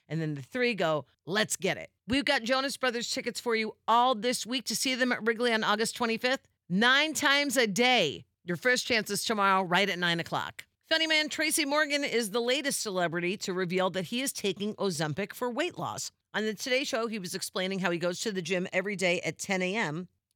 And then the three go, let's get it. We've got Jonas Brothers tickets for you all this week to see them at Wrigley on August 25th, nine times a day. Your first chance is tomorrow, right at nine o'clock. Funny man Tracy Morgan is the latest celebrity to reveal that he is taking Ozempic for weight loss. On the Today Show, he was explaining how he goes to the gym every day at 10 a.m.